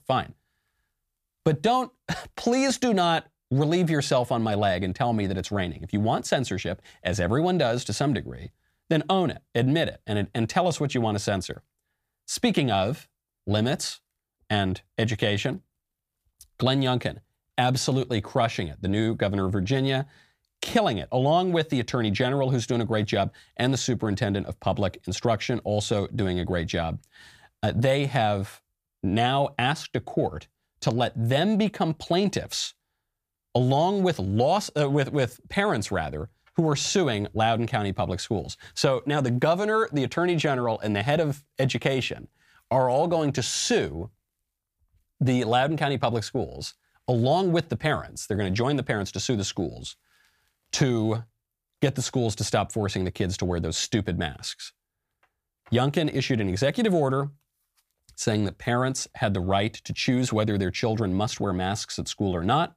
fine. But don't, please, do not relieve yourself on my leg and tell me that it's raining. If you want censorship, as everyone does to some degree, then own it, admit it, and and tell us what you want to censor. Speaking of limits and education, Glenn Youngkin absolutely crushing it. The new governor of Virginia. Killing it, along with the attorney general who's doing a great job, and the superintendent of public instruction also doing a great job. Uh, they have now asked a court to let them become plaintiffs, along with, loss, uh, with with parents, rather, who are suing Loudoun County public schools. So now the governor, the attorney general, and the head of education are all going to sue the Loudoun County public schools along with the parents. They're going to join the parents to sue the schools. To get the schools to stop forcing the kids to wear those stupid masks. Youngkin issued an executive order saying that parents had the right to choose whether their children must wear masks at school or not.